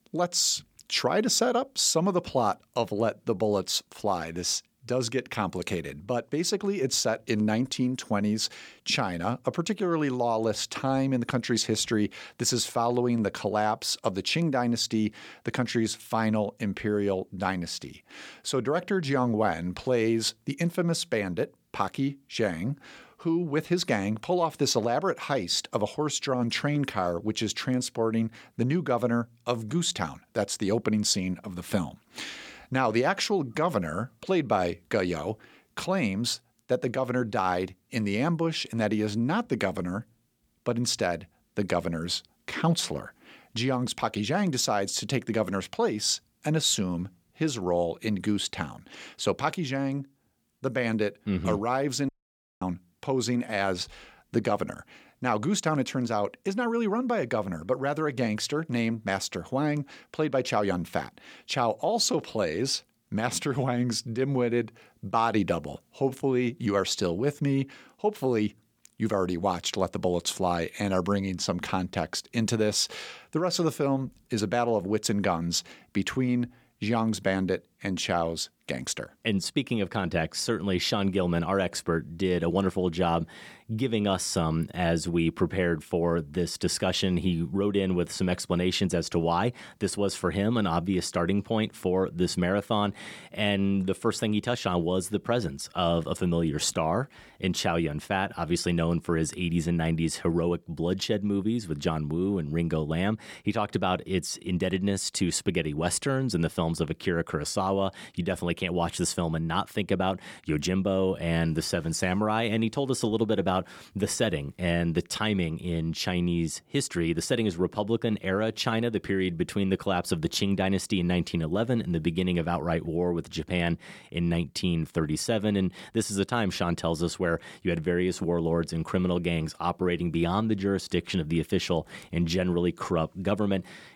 let's try to set up some of the plot of Let the Bullets Fly. This does get complicated, but basically it's set in 1920s, China, a particularly lawless time in the country's history. This is following the collapse of the Qing dynasty, the country's final imperial dynasty. So director Jiang Wen plays the infamous bandit Paki Zheng. Who, with his gang, pull off this elaborate heist of a horse-drawn train car, which is transporting the new governor of Goose That's the opening scene of the film. Now, the actual governor, played by Gao, claims that the governor died in the ambush and that he is not the governor, but instead the governor's counselor. Jiang's Pakijang decides to take the governor's place and assume his role in Goose Town. So Pakijang, the bandit, mm-hmm. arrives in Posing as the governor. Now, Goose Town, it turns out, is not really run by a governor, but rather a gangster named Master Huang, played by Chow Yun Fat. Chow also plays Master Huang's dim-witted body double. Hopefully, you are still with me. Hopefully, you've already watched Let the Bullets Fly and are bringing some context into this. The rest of the film is a battle of wits and guns between Jiang's bandit and chow's gangster. and speaking of context, certainly sean gilman, our expert, did a wonderful job giving us some, as we prepared for this discussion, he wrote in with some explanations as to why this was, for him, an obvious starting point for this marathon. and the first thing he touched on was the presence of a familiar star in chow yun-fat, obviously known for his 80s and 90s heroic bloodshed movies with john woo and ringo lamb. he talked about its indebtedness to spaghetti westerns and the films of akira kurosawa. You definitely can't watch this film and not think about Yojimbo and the Seven Samurai. And he told us a little bit about the setting and the timing in Chinese history. The setting is Republican era China, the period between the collapse of the Qing dynasty in 1911 and the beginning of outright war with Japan in 1937. And this is a time, Sean tells us, where you had various warlords and criminal gangs operating beyond the jurisdiction of the official and generally corrupt government,